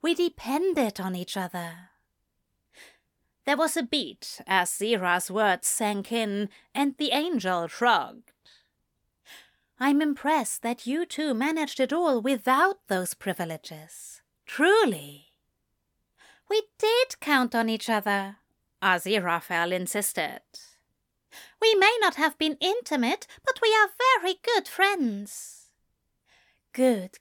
We depended on each other. There was a beat as Zira's words sank in and the angel shrugged i'm impressed that you two managed it all without those privileges truly we did count on each other aziraphale insisted we may not have been intimate but we are very good friends. good